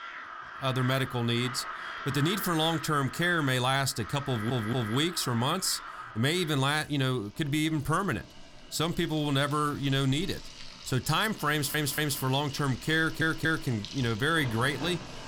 other medical needs. But the need for long-term care may last a couple of weeks or months. It may even last, you know, it could be even permanent. Some people will never, you know, need it. So timeframes for long-term care can, you know, vary greatly.